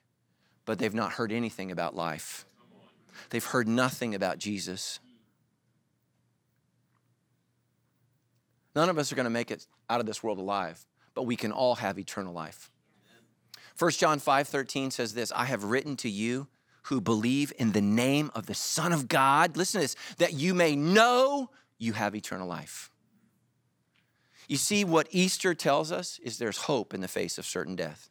but they've not heard anything about life. They've heard nothing about Jesus. None of us are going to make it out of this world alive, but we can all have eternal life. 1 John 5:13 says this, "I have written to you, who believe in the name of the Son of God, listen to this, that you may know you have eternal life. You see, what Easter tells us is there's hope in the face of certain death.